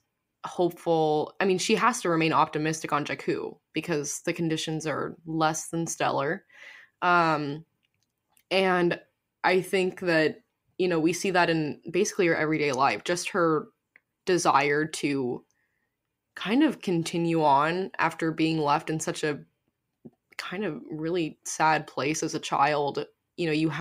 Hopeful, I mean, she has to remain optimistic on Jakku because the conditions are less than stellar. Um, and I think that you know, we see that in basically her everyday life just her desire to kind of continue on after being left in such a kind of really sad place as a child. You know, you